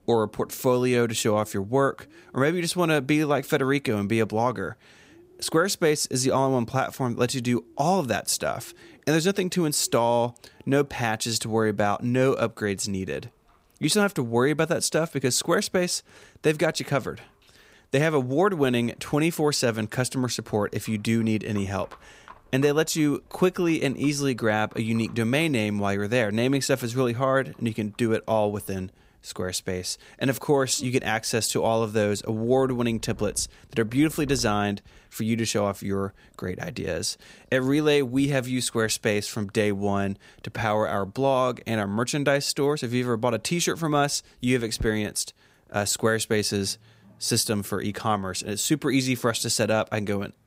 or a portfolio to show off your work or maybe you just want to be like federico and be a blogger squarespace is the all-in-one platform that lets you do all of that stuff and there's nothing to install no patches to worry about no upgrades needed you don't have to worry about that stuff because squarespace they've got you covered they have award-winning 24-7 customer support if you do need any help and they let you quickly and easily grab a unique domain name while you're there naming stuff is really hard and you can do it all within Squarespace. And of course, you get access to all of those award winning templates that are beautifully designed for you to show off your great ideas. At Relay, we have used Squarespace from day one to power our blog and our merchandise store. So if you've ever bought a t shirt from us, you have experienced uh, Squarespace's system for e commerce. And it's super easy for us to set up. I can go in,